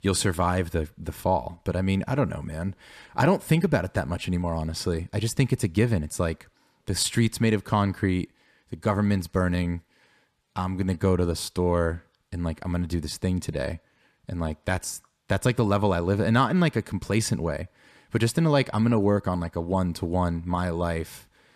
you'll survive the the fall but i mean i don't know man i don't think about it that much anymore honestly i just think it's a given it's like the streets made of concrete the government's burning i'm going to go to the store and like i'm going to do this thing today and like that's that's like the level i live at. and not in like a complacent way but just in a, like i'm going to work on like a one to one my life